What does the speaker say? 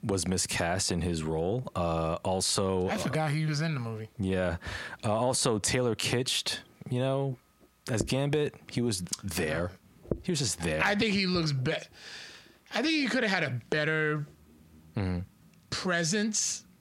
was miscast in his role uh, also i forgot uh, he was in the movie yeah uh, also taylor Kitsch, you know as gambit he was there he was just there. I think he looks better. I think he could have had a better mm-hmm. presence.